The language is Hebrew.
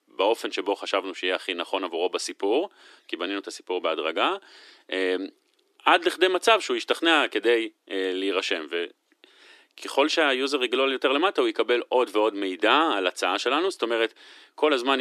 באופן שבו חשבנו שיהיה הכי נכון עבורו בסיפור, כי בנינו את הסיפור בהדרגה, אה, עד לכדי מצב שהוא השתכנע כדי אה, להירשם. וככל שהיוזר יגלול יותר למטה, הוא יקבל עוד ועוד מידע על הצעה שלנו, זאת אומרת, כל הזמן,